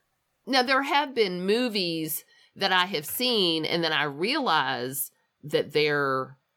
Now there have been movies that I have seen and then I realize that they're